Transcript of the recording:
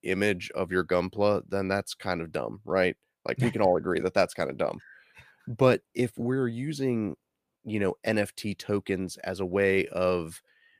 image of your gumpla then that's kind of dumb right like we can all agree that that's kind of dumb but if we're using you know nft tokens as a way of